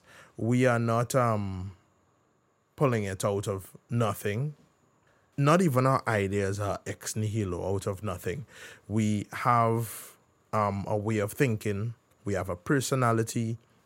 we are not um, pulling it out of nothing. Not even our ideas are ex nihilo out of nothing. We have um, a way of thinking, we have a personality,